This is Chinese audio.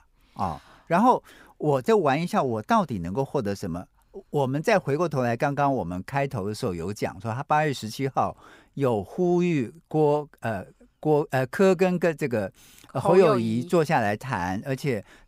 啊，然后。我再玩一下，我到底能够获得什么？我们再回过头来，刚刚我们开头的时候有讲说，他八月十七号有呼吁郭呃郭呃柯根跟,跟这个侯友谊坐下来谈，而且